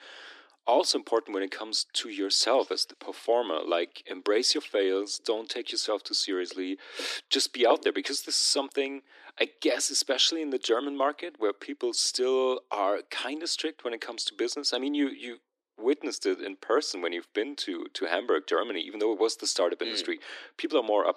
Also, important when it comes to yourself as the performer, like embrace your fails, don't take yourself too seriously, just be out there because this is something I guess, especially in the German market where people still are kind of strict when it comes to business. I mean, you, you, witnessed it in person when you've been to to Hamburg Germany even though it was the startup industry mm. people are more